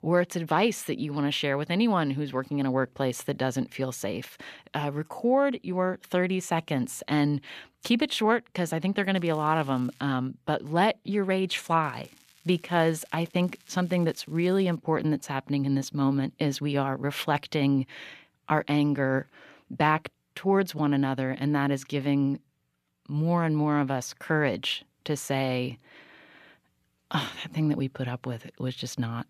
or it's advice that you want to share with anyone who's working in a workplace that doesn't feel safe. Uh, record your 30 seconds and keep it short because I think there are going to be a lot of them, um, but let your rage fly. Because I think something that's really important that's happening in this moment is we are reflecting our anger back towards one another, and that is giving more and more of us courage to say, oh, "That thing that we put up with was just not